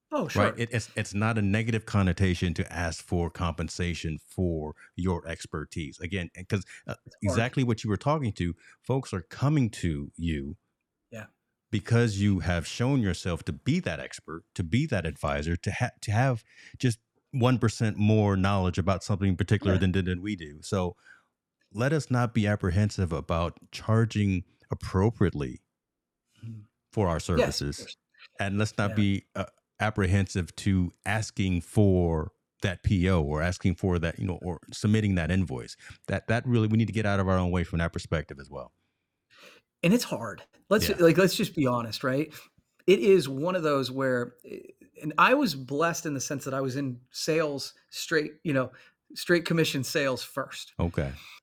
Oh, sure. Right. It, it's, it's not a negative connotation to ask for compensation for your expertise again, because exactly hard. what you were talking to folks are coming to you yeah, because you have shown yourself to be that expert, to be that advisor, to have to have just one percent more knowledge about something in particular yeah. than, than we do. So let us not be apprehensive about charging appropriately for our services. Yeah, sure. And let's not yeah. be... Uh, apprehensive to asking for that PO or asking for that you know or submitting that invoice that that really we need to get out of our own way from that perspective as well and it's hard let's yeah. just, like let's just be honest right it is one of those where and i was blessed in the sense that i was in sales straight you know straight commission sales first okay